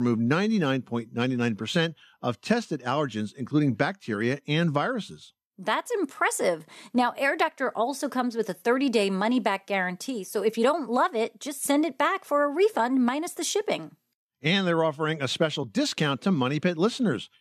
99.99% of tested allergens, including bacteria and viruses. That's impressive. Now, Air Doctor also comes with a 30 day money back guarantee. So, if you don't love it, just send it back for a refund minus the shipping. And they're offering a special discount to Money Pit listeners.